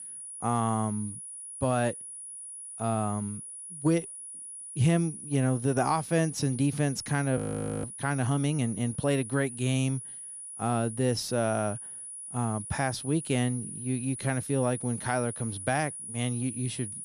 Um, but um, with him, you know, the, the offense and defense kind of kind of humming and, and played a great game uh, this uh, uh, past weekend. You, you kind of feel like when Kyler comes back, man, you, you should